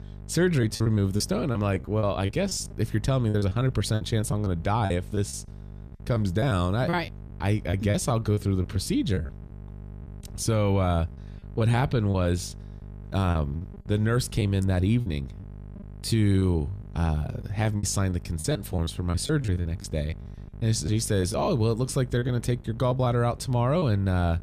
surgery to remove the stone? I'm like, "Well, I guess if you're telling me there's a 100% chance I'm going to die if this comes down, I, right. I I guess I'll go through the procedure." So uh, what happened was um, the nurse came in that evening to uh, have me sign the consent forms for my surgery the next day, and she says, "Oh, well, it looks like they're going to take your gallbladder out tomorrow, and uh,